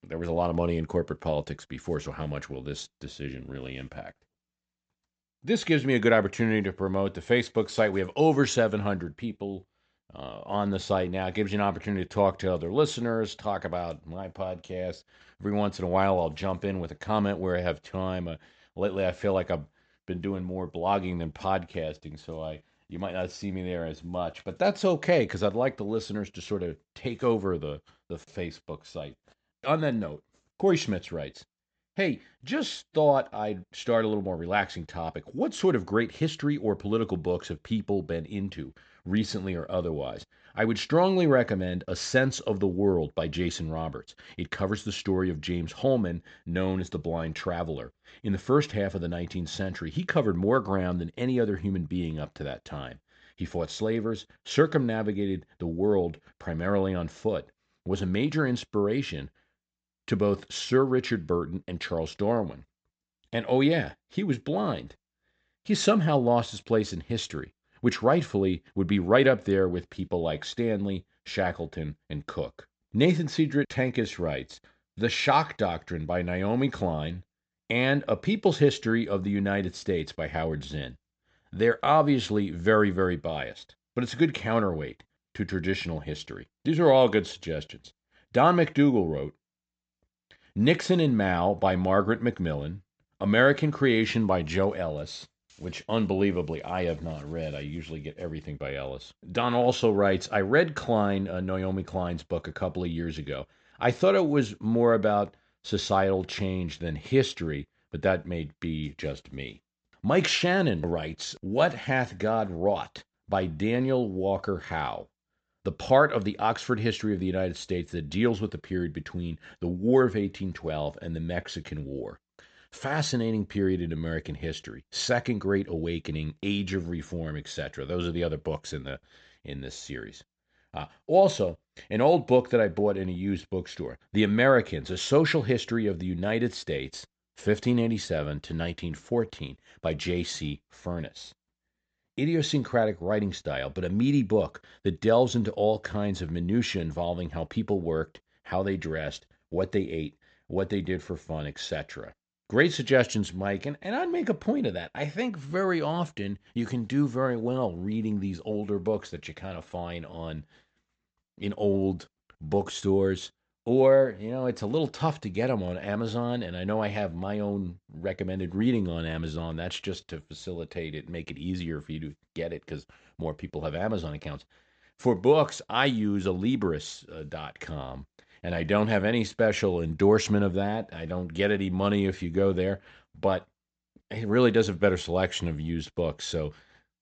there was a lot of money in corporate politics before so how much will this decision really impact this gives me a good opportunity to promote the facebook site we have over 700 people uh, on the site now it gives you an opportunity to talk to other listeners talk about my podcast every once in a while i'll jump in with a comment where i have time uh, lately i feel like i been doing more blogging than podcasting so i you might not see me there as much but that's okay because i'd like the listeners to sort of take over the the facebook site on that note corey schmitz writes Hey, just thought I'd start a little more relaxing topic. What sort of great history or political books have people been into recently or otherwise? I would strongly recommend A Sense of the World by Jason Roberts. It covers the story of James Holman, known as the blind traveler. In the first half of the 19th century, he covered more ground than any other human being up to that time. He fought slavers, circumnavigated the world primarily on foot. Was a major inspiration to both Sir Richard Burton and Charles Darwin. And oh, yeah, he was blind. He somehow lost his place in history, which rightfully would be right up there with people like Stanley, Shackleton, and Cook. Nathan Cedric Tankis writes The Shock Doctrine by Naomi Klein and A People's History of the United States by Howard Zinn. They're obviously very, very biased, but it's a good counterweight to traditional history. These are all good suggestions. Don McDougall wrote, Nixon and Mao by Margaret McMillan. American Creation by Joe Ellis, which unbelievably I have not read. I usually get everything by Ellis. Don also writes I read Klein, uh, Naomi Klein's book a couple of years ago. I thought it was more about societal change than history, but that may be just me. Mike Shannon writes What Hath God Wrought by Daniel Walker Howe. The part of the Oxford history of the United States that deals with the period between the War of 1812 and the Mexican War. Fascinating period in American history, Second Great Awakening, Age of Reform, etc. Those are the other books in the in this series. Uh, also, an old book that I bought in a used bookstore, The Americans, a Social History of the United States, 1587 to 1914, by J.C. Furness idiosyncratic writing style but a meaty book that delves into all kinds of minutiae involving how people worked how they dressed what they ate what they did for fun etc great suggestions mike and, and i'd make a point of that i think very often you can do very well reading these older books that you kind of find on in old bookstores or you know it's a little tough to get them on Amazon, and I know I have my own recommended reading on Amazon. That's just to facilitate it, make it easier for you to get it because more people have Amazon accounts. For books, I use Alibris.com, and I don't have any special endorsement of that. I don't get any money if you go there, but it really does have better selection of used books. So